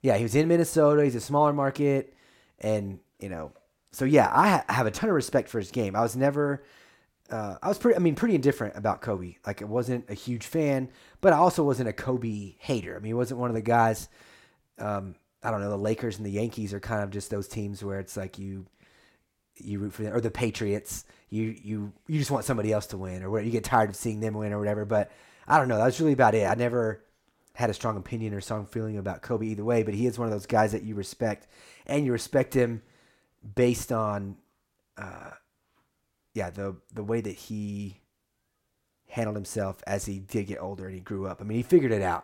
yeah he was in minnesota he's a smaller market and you know so yeah, I have a ton of respect for his game. I was never, uh, I was pretty, I mean, pretty indifferent about Kobe. Like I wasn't a huge fan, but I also wasn't a Kobe hater. I mean, he wasn't one of the guys. Um, I don't know. The Lakers and the Yankees are kind of just those teams where it's like you, you root for them, or the Patriots. You, you you just want somebody else to win, or you get tired of seeing them win, or whatever. But I don't know. That's really about it. I never had a strong opinion or strong feeling about Kobe either way. But he is one of those guys that you respect, and you respect him. Based on, uh yeah, the the way that he handled himself as he did get older and he grew up. I mean, he figured it